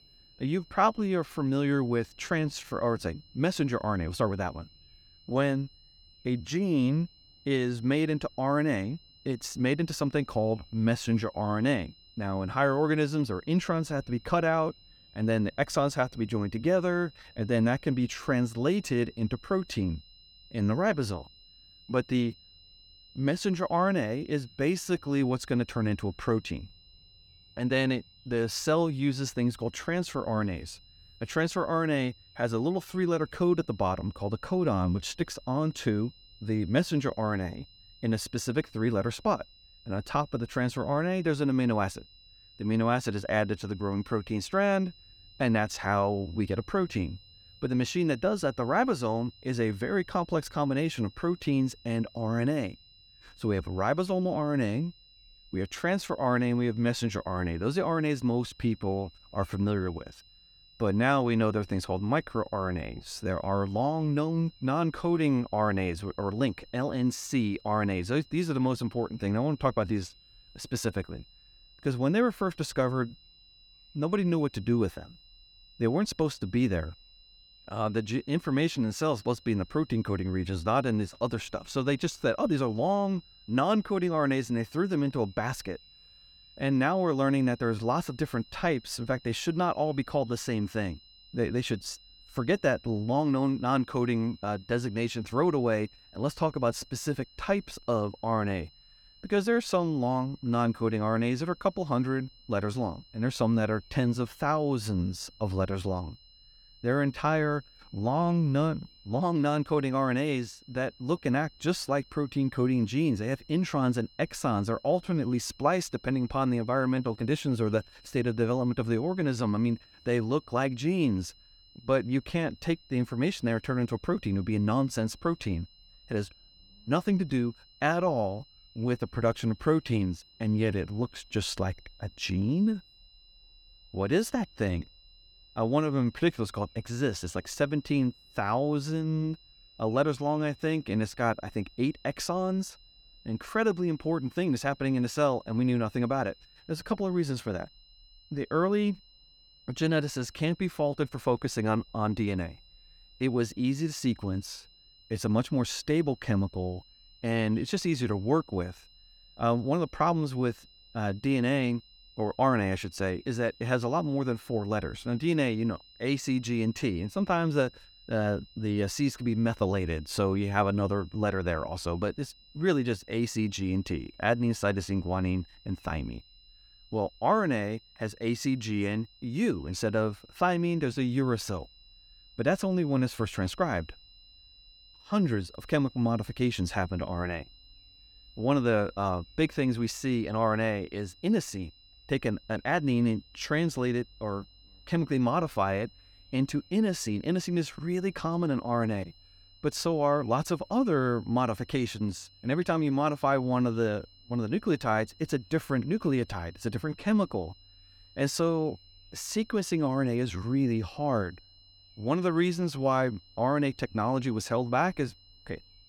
You probably are familiar with transfer, or it's a messenger RNA. We'll start with that one. When a gene is made into RNA, it's made into something called messenger RNA. Now, in higher organisms, our introns have to be cut out, and then the exons have to be joined together, and then that can be translated into protein in the ribosome. But the messenger RNA is basically what's going to turn into a protein. And then it the cell uses things called transfer RNAs. A transfer RNA has a little three letter code at the bottom called a codon, which sticks onto the messenger RNA in a specific three letter spot. And on top of the transfer RNA, there's an amino acid. The amino acid is added to the growing protein strand, and that's how we get a protein. But the machine that does that, the ribosome, is a very complex combination of proteins and RNA. So we have ribosomal RNA. We have transfer RNA, and we have messenger RNA. Those are the RNAs most people are familiar with, but now we know there are things called microRNAs. There are long known non-coding RNAs or link, lnc RNAs. These are the most important thing. I want to talk about these specifically because when they were first discovered, nobody knew what to do with them. They weren't supposed to be there. Uh, the g- information in cells must be in the protein coding regions, not in this other stuff. So they just said, oh, these are long, non coding RNAs, and they threw them into a basket. And now we're learning that there's lots of different types. In fact, they should not all be called the same thing. They, they should s- forget that long, non coding uh, designation, throw it away, and let's talk about specific types of RNA. Because there are some long, non coding RNAs that are a couple hundred letters long, and there's some that are tens of thousands of letters long. There are entire long, non, long non-coding RNAs that look and act just like protein-coding genes. They have introns and exons that are alternately spliced depending upon the environmental conditions or the state of development of the organism. I mean, they look like genes, but you can't take the information there and turn it into a protein. It would be a nonsense protein. It has nothing to do at all with the production of proteins, and yet it looks just like a gene? What is that thing? Uh, one of them in particular is called Exist. It's like 17,000 letters long, I think, and it's got, I think, eight exons. Incredibly important thing that's happening in the cell, and we knew nothing about it. There's a couple of reasons for that. The early geneticists can't be faulted for focusing on, on DNA. It was easy to sequence, it's a much more stable chemical, and it's just easier to work with. Uh, one of the problems with uh, DNA or RNA, I should say, is that it has a lot more than four letters. Now, DNA, you know, A, C, G, and T. And sometimes the, uh, the uh, Cs can be methylated, so you have another letter there also. But it's really just A, C, G, and T. Adenine, cytosine, guanine, and thymine. Well, RNA has A, C, G, and U. Instead of thymine, there's a uracil. But that's only when it's first transcribed. Hundreds of chemical modifications happen to RNA. One of the uh, big things we see in RNA is inosine. Take an, an adenine and translate it or chemically modify it into inosine. Inosine is really common in RNA, but so are lots of other modifications. And every time you modify one of, the, one of the nucleotides, it's a different nucleotide, it's a different chemical. And so sequencing RNA is really hard. One of the reasons why RNA technology was held back is okay,